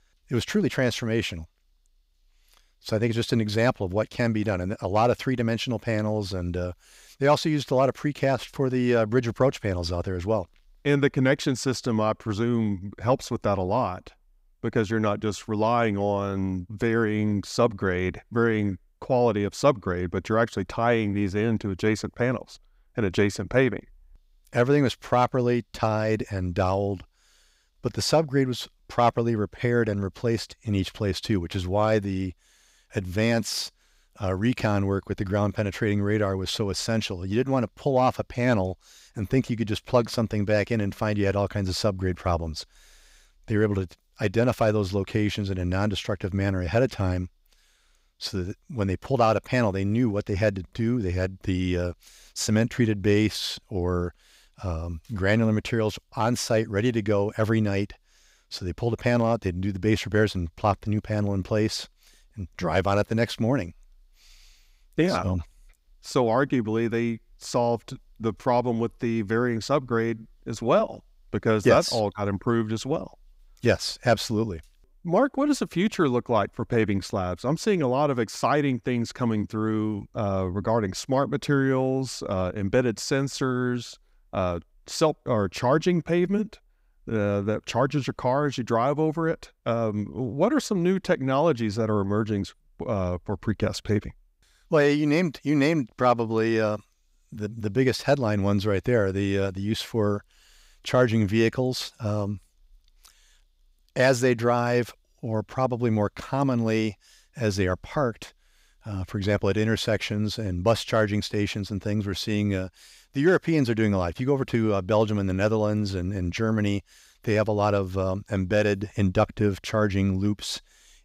It was truly transformational. So I think it's just an example of what can be done. And a lot of three dimensional panels, and uh, they also used a lot of precast for the uh, bridge approach panels out there as well. And the connection system, I presume, helps with that a lot because you're not just relying on varying subgrade, varying quality of subgrade, but you're actually tying these into adjacent panels and adjacent paving everything was properly tied and dowelled, but the subgrade was properly repaired and replaced in each place too, which is why the advance uh, recon work with the ground-penetrating radar was so essential. you didn't want to pull off a panel and think you could just plug something back in and find you had all kinds of subgrade problems. they were able to identify those locations in a non-destructive manner ahead of time so that when they pulled out a panel, they knew what they had to do. they had the uh, cement-treated base or um, granular materials on site, ready to go every night. So they pulled a panel out, they do the base repairs, and plop the new panel in place, and drive on it the next morning. Yeah. So, so arguably, they solved the problem with the varying subgrade as well, because yes. that's all got improved as well. Yes, absolutely. Mark, what does the future look like for paving slabs? I'm seeing a lot of exciting things coming through uh, regarding smart materials, uh, embedded sensors. Uh, self or charging pavement uh, that charges your car as you drive over it. Um, what are some new technologies that are emerging uh, for precast paving? Well, you named you named probably uh, the the biggest headline ones right there. The uh, the use for charging vehicles um, as they drive, or probably more commonly as they are parked. Uh, for example, at intersections and bus charging stations and things, we're seeing. Uh, the Europeans are doing a lot. If you go over to uh, Belgium and the Netherlands and, and Germany, they have a lot of um, embedded inductive charging loops